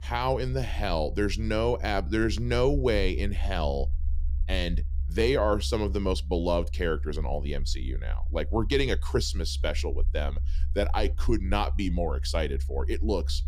How in the hell? There's no ab. There's no way in hell, and." They are some of the most beloved characters in all the MCU now. Like we're getting a Christmas special with them that I could not be more excited for. It looks